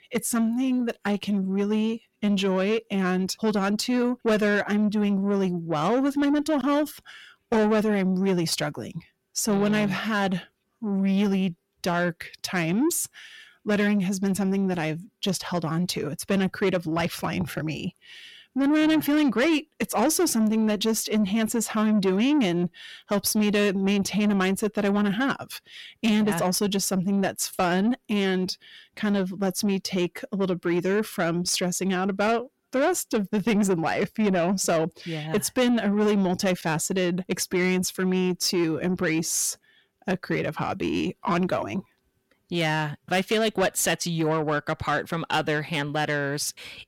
it's something that I can really enjoy and hold on to, whether I'm doing really well with my mental health. Or whether I'm really struggling. So, mm. when I've had really dark times, lettering has been something that I've just held on to. It's been a creative lifeline for me. And then, when yeah. I'm feeling great, it's also something that just enhances how I'm doing and helps me to maintain a mindset that I wanna have. And yeah. it's also just something that's fun and kind of lets me take a little breather from stressing out about. The rest of the things in life, you know, so yeah. it's been a really multifaceted experience for me to embrace a creative hobby ongoing. Yeah, I feel like what sets your work apart from other hand letters